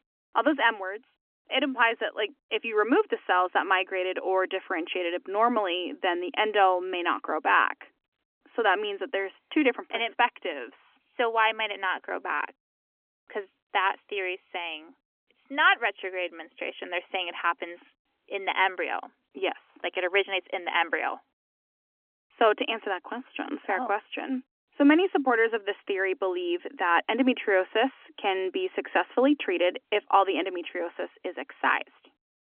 All those M words. It implies that, like, if you remove the cells that migrated or differentiated abnormally, then the endo may not grow back. So, that means that there's two different perspectives. It, so, why might it not grow back? Because that theory saying. It's not retrograde menstruation. They're saying it happens in the embryo. Yes. Like it originates in the embryo. So, to answer that question, fair oh. question. So, many supporters of this theory believe that endometriosis can be successfully treated if all the endometriosis is excised.